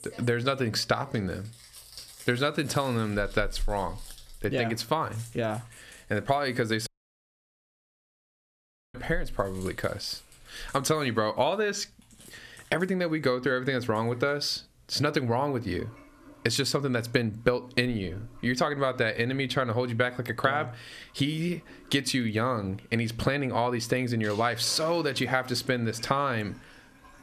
there's nothing stopping them there's nothing telling them that that's wrong they yeah. think it's fine yeah and probably because they started their parents probably cuss i'm telling you bro all this everything that we go through everything that's wrong with us it's nothing wrong with you it's just something that's been built in you you're talking about that enemy trying to hold you back like a crab yeah. he gets you young and he's planning all these things in your life so that you have to spend this time